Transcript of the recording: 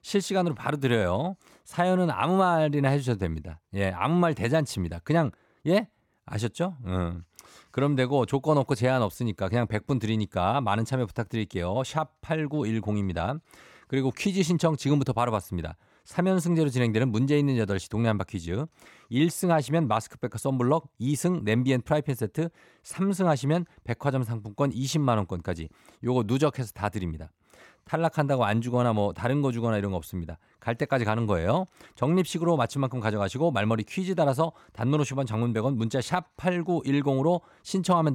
실시간으로 바로 드려요. 사연은 아무 말이나 해주셔도 됩니다. 예, 아무 말 대잔치입니다. 그냥 예? 아셨죠? 응. 그럼 되고, 조건 없고 제한 없으니까, 그냥 100분 드리니까, 많은 참여 부탁드릴게요. 샵8910입니다. 그리고 퀴즈 신청 지금부터 바로 받습니다. 3연승제로 진행되는 문제 있는 8시 동네 한바퀴즈. 1승 하시면 마스크 백화 선블럭, 2승 냄비앤 프라이팬 세트, 3승 하시면 백화점 상품권 20만원권까지. 요거 누적해서 다 드립니다. 탈락한다고 안 주거나 뭐 다른 거 주거나 이런 거 없습니다. 갈 때까지 가는 거예요. 정립식으로 마침 만큼 가져가시고 말머리 퀴즈 달아서단노로슈반 장문백원 문자 샵 8910으로